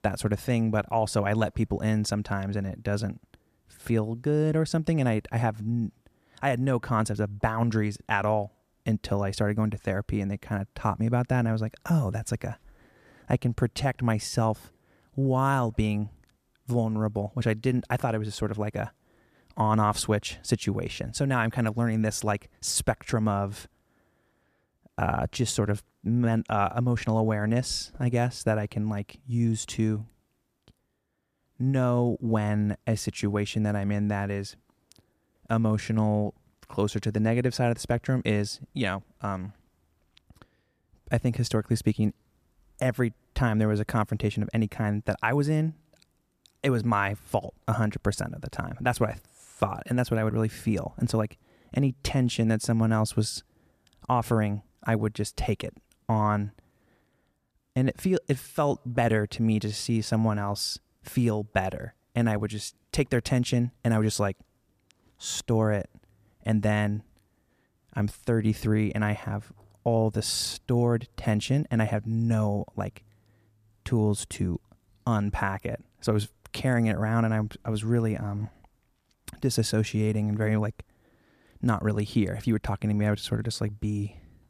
that sort of thing. But also, I let people in sometimes, and it doesn't feel good or something. And I, I have I had no concepts of boundaries at all until i started going to therapy and they kind of taught me about that and i was like oh that's like a i can protect myself while being vulnerable which i didn't i thought it was a sort of like a on-off switch situation so now i'm kind of learning this like spectrum of uh, just sort of men, uh, emotional awareness i guess that i can like use to know when a situation that i'm in that is emotional Closer to the negative side of the spectrum is, you know, um, I think historically speaking, every time there was a confrontation of any kind that I was in, it was my fault a hundred percent of the time. That's what I thought, and that's what I would really feel. And so, like any tension that someone else was offering, I would just take it on, and it feel it felt better to me to see someone else feel better, and I would just take their tension, and I would just like store it. And then I'm 33 and I have all the stored tension and I have no like tools to unpack it. So I was carrying it around and I, I was really um disassociating and very like not really here. If you were talking to me, I would sort of just like be